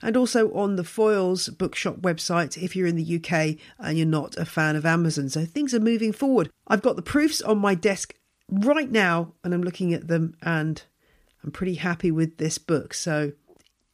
and also on the Foils bookshop website if you're in the UK and you're not a fan of Amazon. So things are moving forward. I've got the proofs on my desk right now and I'm looking at them and I'm pretty happy with this book. So